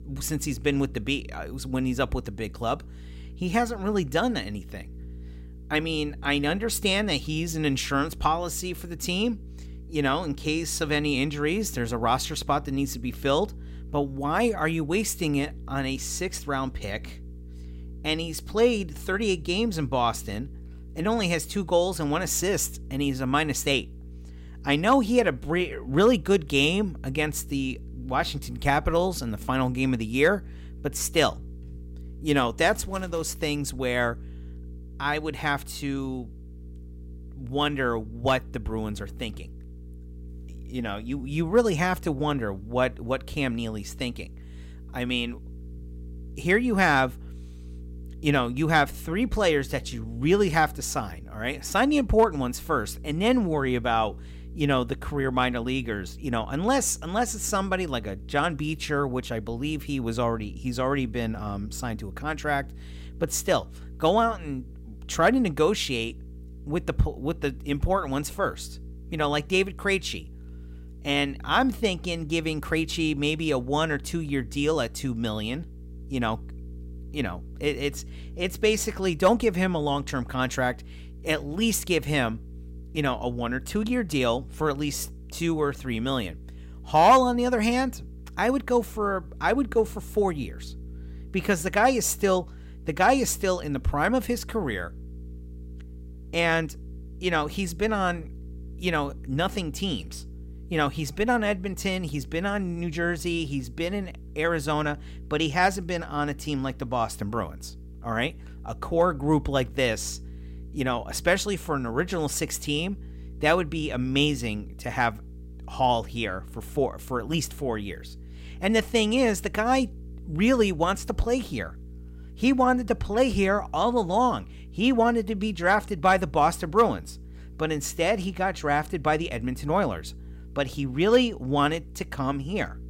since he's been with the B, when he's up with the big club. He hasn't really done anything. I mean, I understand that he's an insurance policy for the team. You know, in case of any injuries, there's a roster spot that needs to be filled. But why are you wasting it on a sixth round pick? And he's played 38 games in Boston and only has two goals and one assist, and he's a minus eight. I know he had a really good game against the Washington Capitals in the final game of the year, but still you know that's one of those things where i would have to wonder what the bruins are thinking you know you, you really have to wonder what what cam neely's thinking i mean here you have you know you have three players that you really have to sign all right sign the important ones first and then worry about you know the career minor leaguers. You know unless unless it's somebody like a John Beecher, which I believe he was already he's already been um, signed to a contract. But still, go out and try to negotiate with the with the important ones first. You know, like David Krejci, and I'm thinking giving Krejci maybe a one or two year deal at two million. You know, you know it, it's it's basically don't give him a long term contract. At least give him you know a one or two year deal for at least 2 or 3 million. Hall on the other hand, I would go for I would go for 4 years because the guy is still the guy is still in the prime of his career. And you know, he's been on you know nothing teams. You know, he's been on Edmonton, he's been on New Jersey, he's been in Arizona, but he hasn't been on a team like the Boston Bruins, all right? A core group like this you know especially for an original 6 team that would be amazing to have hall here for four for at least four years and the thing is the guy really wants to play here he wanted to play here all along he wanted to be drafted by the boston bruins but instead he got drafted by the edmonton oilers but he really wanted to come here